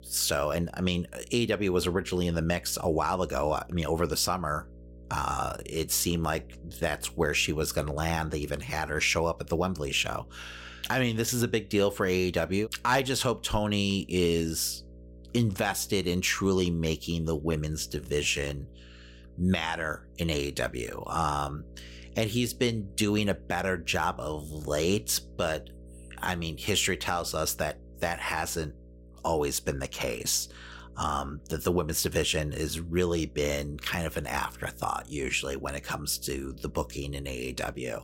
so, and I mean, AEW was originally in the mix a while ago. I mean, over the summer, uh, it seemed like that's where she was going to land. They even had her show up at the Wembley show. I mean, this is a big deal for AEW. I just hope Tony is invested in truly making the women's division matter in AEW. Um, and he's been doing a better job of late, but I mean, history tells us that that hasn't always been the case. Um, that the women's division has really been kind of an afterthought, usually, when it comes to the booking in AEW.